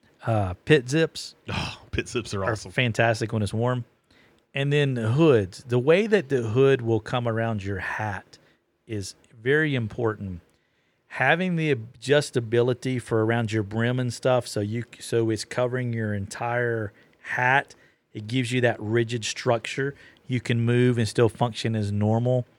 uh, pit zips. Oh, Pit zips are awesome. Fantastic when it's warm. And then the hoods, the way that the hood will come around your hat is very important having the adjustability for around your brim and stuff so you so it's covering your entire hat it gives you that rigid structure you can move and still function as normal